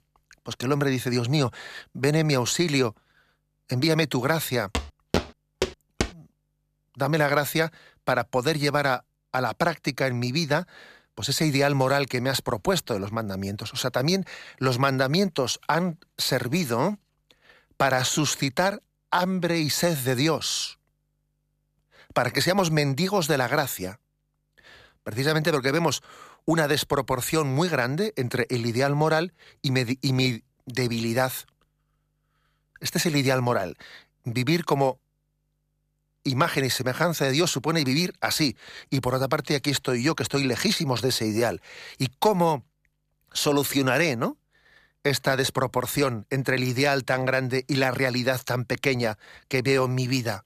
Pues que el hombre dice, Dios mío, ven en mi auxilio, envíame tu gracia. Dame la gracia para poder llevar a, a la práctica en mi vida, pues ese ideal moral que me has propuesto de los mandamientos. O sea, también los mandamientos han servido para suscitar hambre y sed de Dios, para que seamos mendigos de la gracia, precisamente porque vemos una desproporción muy grande entre el ideal moral y, me, y mi debilidad. Este es el ideal moral: vivir como Imagen y semejanza de Dios supone vivir así. Y por otra parte, aquí estoy yo, que estoy lejísimos de ese ideal. ¿Y cómo solucionaré ¿no? esta desproporción entre el ideal tan grande y la realidad tan pequeña que veo en mi vida?